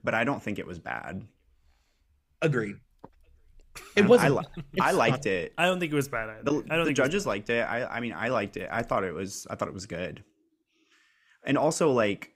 but I don't think it was bad. Agreed. It and wasn't. I, I liked not, it. I don't think it was bad. Either. I don't the think the judges it liked it. I. I mean, I liked it. I thought it was. I thought it was good. And also, like,